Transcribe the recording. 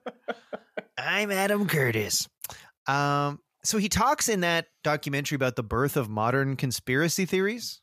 I'm Adam Curtis. Um, so he talks in that documentary about the birth of modern conspiracy theories,